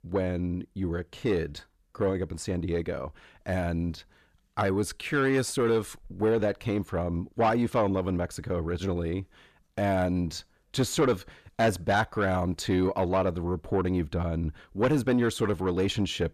when you were a kid growing up in San Diego. And I was curious, sort of, where that came from, why you fell in love with Mexico originally, mm-hmm. and just sort of as background to a lot of the reporting you've done, what has been your sort of